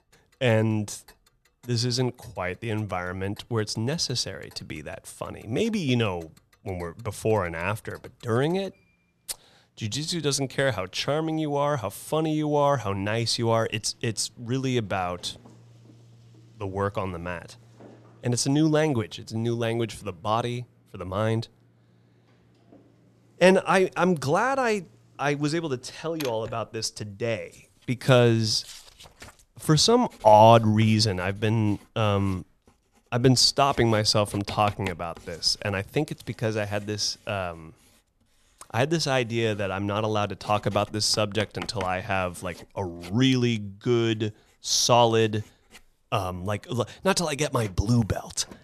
And. This isn't quite the environment where it's necessary to be that funny. Maybe you know when we're before and after, but during it, jiu jitsu doesn't care how charming you are, how funny you are, how nice you are. It's it's really about the work on the mat. And it's a new language. It's a new language for the body, for the mind. And I I'm glad I I was able to tell you all about this today because for some odd reason I've been, um, I've been stopping myself from talking about this and i think it's because i had this um, i had this idea that i'm not allowed to talk about this subject until i have like a really good solid um, like not until i get my blue belt